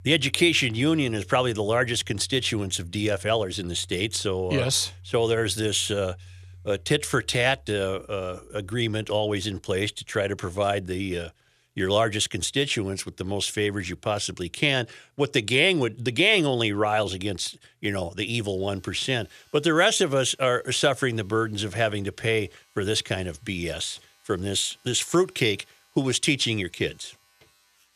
the education union is probably the largest constituents of DFLers in the state, so uh, yes. so there's this uh, uh, tit for tat uh, uh, agreement always in place to try to provide the uh, your largest constituents with the most favors you possibly can. What the gang would the gang only riles against you know the evil one percent, but the rest of us are suffering the burdens of having to pay for this kind of BS from this, this fruitcake who was teaching your kids,